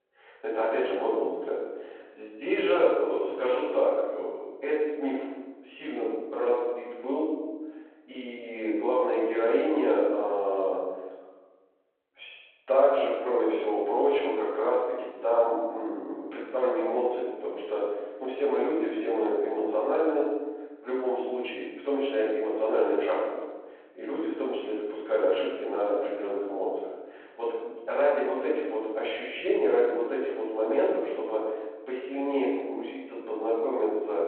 Но это, опять же, мой был взгляд. Здесь же, скажу так, этот миф сильно разбит был, и главная героиня также, кроме всего прочего, как раз-таки там представлены эмоции, потому что ну, все мы люди, все мы эмоциональны в любом случае, в том числе эмоциональные в шахматах. И люди в том числе допускали ошибки на определенных эмоциях. Вот ради вот этих вот ощущений, ради вот этих вот моментов, чтобы посильнее погрузиться, познакомиться